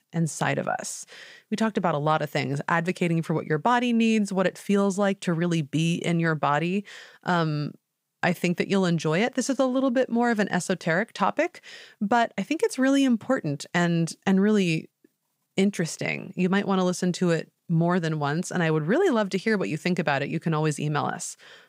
inside of us. We talked about a lot of things, advocating for what your body needs, what it feels like to really be in your body. Um, I think that you'll enjoy it. This is a little bit more of an esoteric topic, but I think it's really important and and really interesting. You might want to listen to it more than once, and I would really love to hear what you think about it. You can always email us.